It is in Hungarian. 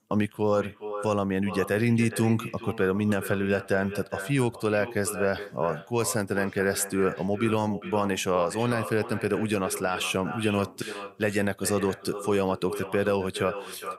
amikor valamilyen ügyet elindítunk, akkor például minden felületen, tehát a fióktól elkezdve, a call centeren keresztül, a mobilomban és az online felületen például ugyanazt lássam, ugyanott legyenek az adott folyamatok. Tehát például, hogyha